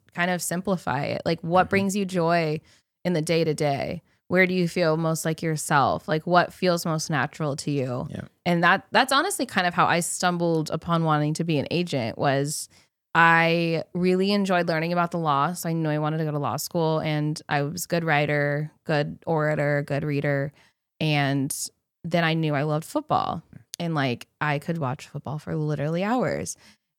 kind of simplify it. Like, what mm-hmm. brings you joy in the day to day? where do you feel most like yourself like what feels most natural to you yeah. and that that's honestly kind of how i stumbled upon wanting to be an agent was i really enjoyed learning about the law so i knew i wanted to go to law school and i was good writer good orator good reader and then i knew i loved football and like i could watch football for literally hours